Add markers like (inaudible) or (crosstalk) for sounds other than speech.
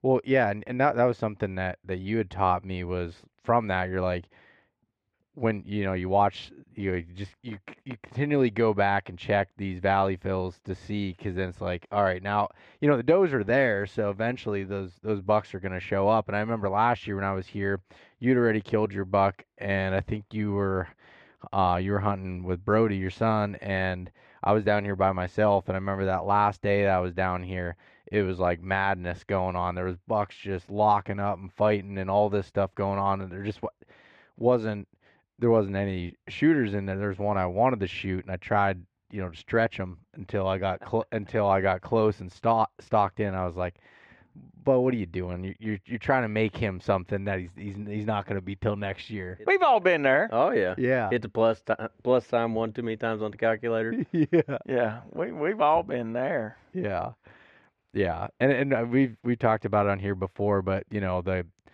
Well, yeah, and, and that that was something that, that you had taught me was from that. You're like when you know, you watch you just you you continually go back and check these valley fills to see cuz then it's like, all right, now you know the does are there, so eventually those those bucks are going to show up. And I remember last year when I was here, you'd already killed your buck and I think you were uh you were hunting with Brody your son and i was down here by myself and i remember that last day that i was down here it was like madness going on there was bucks just locking up and fighting and all this stuff going on and there just wasn't there wasn't any shooters in there there's one i wanted to shoot and i tried you know to stretch him until i got cl- (laughs) until i got close and stocked stalk- in i was like but what are you doing? You're, you're you're trying to make him something that he's he's, he's not going to be till next year. We've all been there. Oh yeah, yeah. It's a plus time, plus time one too many times on the calculator. Yeah, yeah. We have all been there. Yeah, yeah. And and we've we talked about it on here before, but you know the our,